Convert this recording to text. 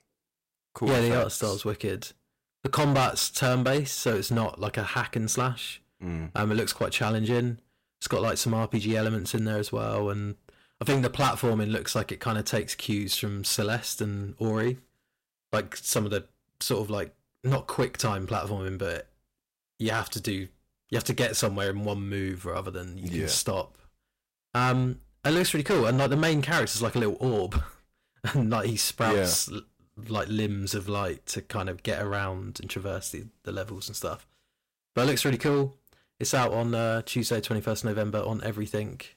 cool yeah. Effects. The art style is wicked. The combat's turn-based, so it's not like a hack and slash. Mm. Um, it looks quite challenging. It's got like some RPG elements in there as well, and I think the platforming looks like it kind of takes cues from Celeste and Ori. Like some of the sort of like not quick time platforming, but you have to do, you have to get somewhere in one move rather than you yeah. can stop. Um, it looks really cool, and like the main character is like a little orb. and like he sprouts yeah. like limbs of light to kind of get around and traverse the, the levels and stuff. but it looks really cool. it's out on uh, tuesday 21st november on everything.